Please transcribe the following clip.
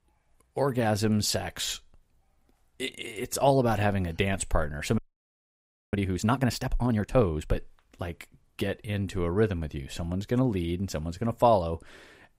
orgasm sex, it's all about having a dance partner, somebody who's not going to step on your toes, but like get into a rhythm with you. Someone's going to lead and someone's going to follow,